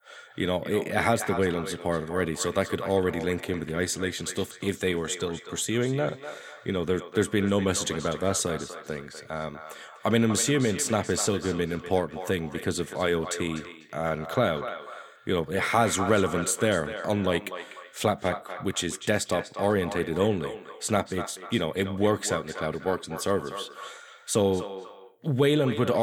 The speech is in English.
You know, it, it has the Wayland support already, so that could already link in with the isolation stuff if they were still pursuing that. You know, there, there's been no messaging about that side of things. Um, I mean, I'm assuming Snap is still going to be an important thing because of IoT and cloud. You know, it has relevance there, unlike. Flatpak, which is desktop oriented only, Snap—it's you know—it works out in the cloud. It works in the servers. So Wayland would